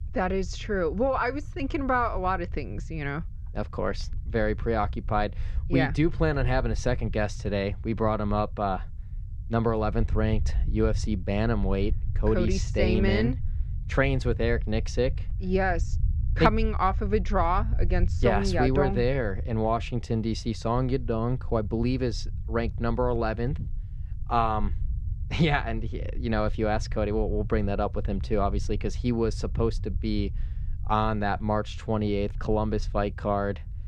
that is true well i was thinking about a lot of things you know of course very preoccupied we yeah. do plan on having a second guest today we brought him up uh, number 11th ranked ufc bantamweight cody, cody Stamen. Stamen. Trains with Eric Nixick. Yes. Coming they, off of a draw against Song Yes, Yadong. we were there in Washington, D.C. Song Dunk, who I believe is ranked number 11th. Um, yeah, and, he, you know, if you ask Cody, we'll, we'll bring that up with him, too, obviously, because he was supposed to be on that March 28th Columbus fight card.